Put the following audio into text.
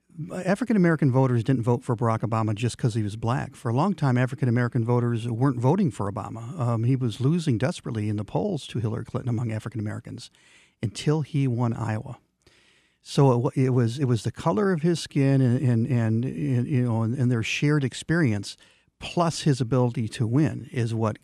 African American voters didn't vote for Barack Obama just because he was black. For a long time, African American voters weren't voting for Obama. Um, he was losing desperately in the polls to Hillary Clinton among African Americans until he won Iowa. So it, it was it was the color of his skin and, and, and, and you know and, and their shared experience plus his ability to win is what